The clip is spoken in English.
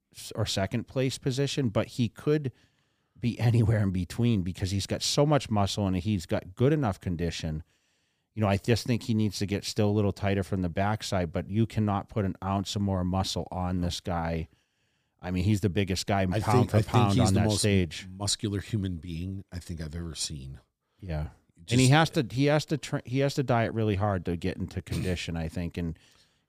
or second place position, but he could be anywhere in between because he's got so much muscle and he's got good enough condition. You know, I just think he needs to get still a little tighter from the backside. But you cannot put an ounce of more muscle on this guy. I mean, he's the biggest guy, I pound think, for I pound, think he's on the that most stage. Muscular human being, I think I've ever seen. Yeah, just and he has it. to, he has to tra- he has to diet really hard to get into condition. I think, and